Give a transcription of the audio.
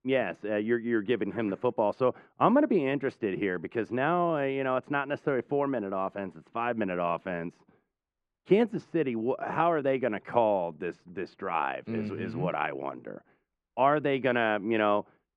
Yes, uh, you're you're giving him the football. So I'm going to be interested here because now uh, you know it's not necessarily four minute offense; it's five minute offense. Kansas City, wh- how are they going to call this this drive? Is mm-hmm. is what I wonder. Are they going to you know?